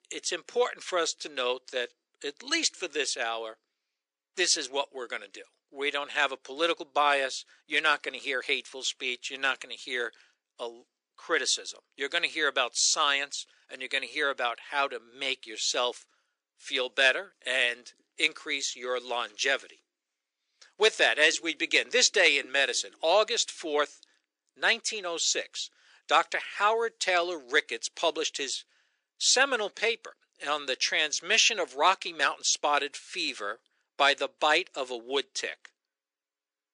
it's important for us to note that, at least for this hour, this is what we're going to do. we don't have a political bias. you're not going to hear hateful speech. you're not going to hear a criticism. you're going to hear about science, and you're going to hear about how to make yourself feel better and increase your longevity. with that, as we begin this day in medicine, august 4th, 1906, dr. howard taylor ricketts published his seminal paper on the transmission of rocky mountain spotted fever by the bite of a wood tick.